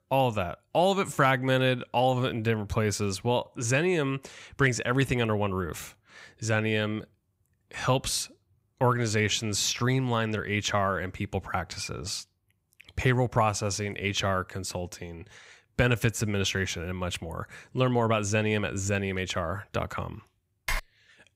All of that, all of it fragmented, all of it in different places. Well, Zenium brings everything under one roof. Zenium helps organizations streamline their HR and people practices, payroll processing, HR consulting, benefits administration, and much more. Learn more about Zenium at zeniumhr.com.